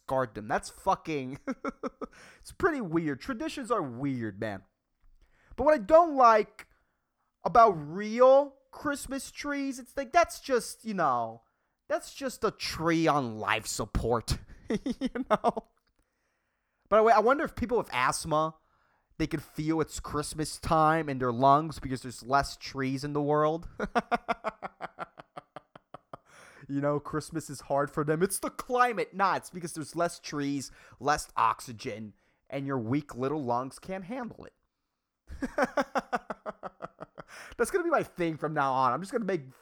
them that's fucking it's pretty weird traditions are weird man but what i don't like about real christmas trees it's like that's just you know that's just a tree on life support you know by the way i wonder if people with asthma they could feel it's christmas time in their lungs because there's less trees in the world you know christmas is hard for them it's the climate not nah, because there's less trees less oxygen and your weak little lungs can't handle it that's gonna be my thing from now on i'm just gonna make